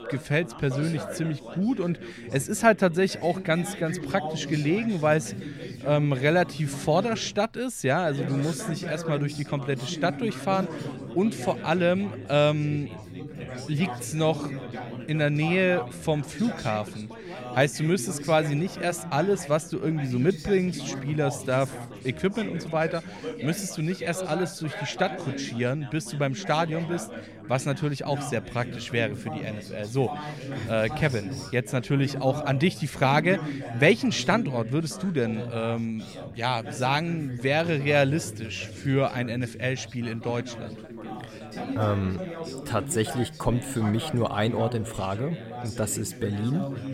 gefällt es persönlich ziemlich gut. Und es ist halt tatsächlich auch ganz, ganz praktisch gelegen, weil es... Ähm, relativ vor der Stadt ist, ja, also du musst nicht erstmal durch die komplette Stadt durchfahren und vor allem ähm, liegt es noch in der Nähe vom Flughafen. Heißt, du müsstest quasi nicht erst alles, was du irgendwie so mitbringst, Spieler-Stuff, Equipment und so weiter, müsstest du nicht erst alles durch die Stadt kutschieren, bis du beim Stadion bist, was natürlich auch sehr praktisch wäre für die NFL, so kevin jetzt natürlich auch an dich die frage welchen standort würdest du denn ähm, ja sagen wäre realistisch für ein nfl spiel in deutschland ähm, tatsächlich kommt für mich nur ein ort in frage und das ist berlin